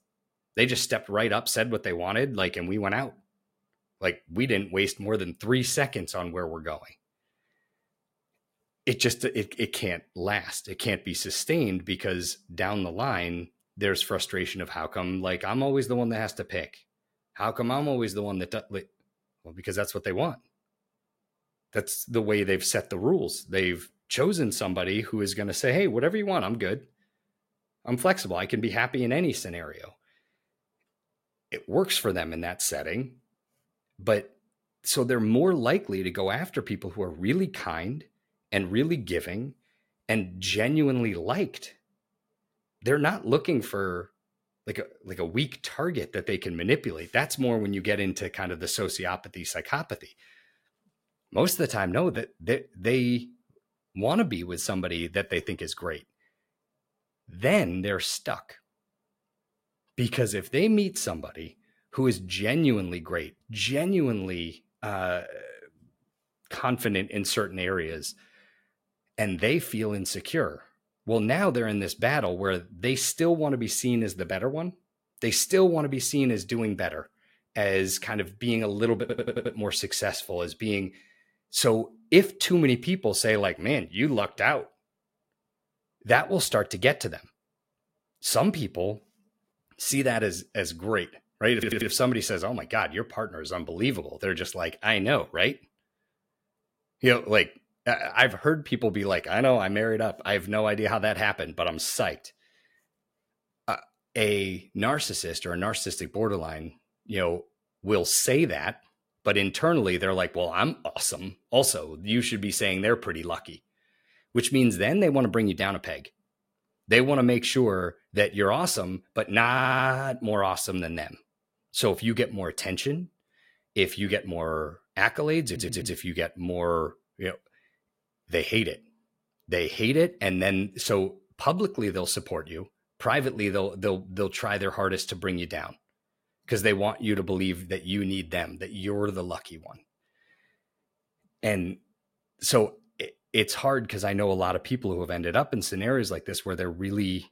They just stepped right up, said what they wanted, like, and we went out. Like, we didn't waste more than three seconds on where we're going. It just, it, it can't last. It can't be sustained because down the line, there's frustration of how come, like, I'm always the one that has to pick. How come I'm always the one that, does? well, because that's what they want. That's the way they've set the rules. They've chosen somebody who is going to say, Hey, whatever you want, I'm good. I'm flexible. I can be happy in any scenario. It works for them in that setting. But so they're more likely to go after people who are really kind and really giving and genuinely liked. They're not looking for like a, like a weak target that they can manipulate. That's more when you get into kind of the sociopathy, psychopathy most of the time know that they, they want to be with somebody that they think is great. Then they're stuck because if they meet somebody who is genuinely great, genuinely uh, confident in certain areas and they feel insecure, well now they're in this battle where they still want to be seen as the better one. They still want to be seen as doing better as kind of being a little bit more successful as being, so, if too many people say, like, man, you lucked out, that will start to get to them. Some people see that as, as great, right? If somebody says, oh my God, your partner is unbelievable, they're just like, I know, right? You know, like, I've heard people be like, I know, I married up. I have no idea how that happened, but I'm psyched. Uh, a narcissist or a narcissistic borderline, you know, will say that. But internally, they're like, well, I'm awesome. Also, you should be saying they're pretty lucky, which means then they want to bring you down a peg. They want to make sure that you're awesome, but not more awesome than them. So if you get more attention, if you get more accolades, if you get more, you know, they hate it. They hate it. And then so publicly, they'll support you privately. They'll, they'll, they'll try their hardest to bring you down they want you to believe that you need them that you're the lucky one and so it, it's hard because i know a lot of people who have ended up in scenarios like this where they're really